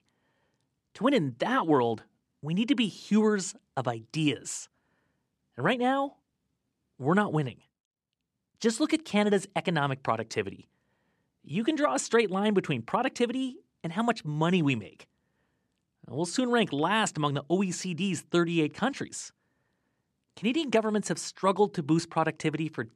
To win in that world, we need to be hewers of ideas. And right now, we're not winning. Just look at Canada's economic productivity. You can draw a straight line between productivity and how much money we make. We'll soon rank last among the OECD's 38 countries. Canadian governments have struggled to boost productivity for